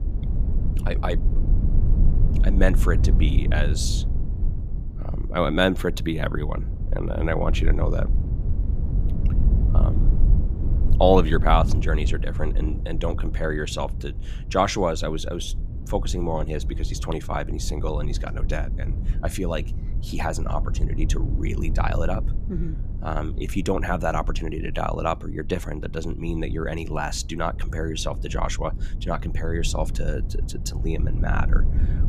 I I I meant for it to be as um, I meant for it to be everyone, and and I want you to know that. Um all of your paths and journeys are different and and don't compare yourself to Joshua's. I was, I was focusing more on his because he's 25 and he's single and he's got no debt. And I feel like he has an opportunity to really dial it up. Mm-hmm. Um, if you don't have that opportunity to dial it up or you're different, that doesn't mean that you're any less. Do not compare yourself to Joshua. Do not compare yourself to to, to, to Liam and Matt or,